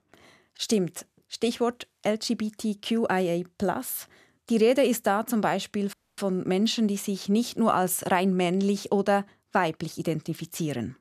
Stimmt. Stichwort LGBTQIA. Die Rede ist da zum Beispiel von Menschen, die sich nicht nur als rein männlich oder weiblich identifizieren.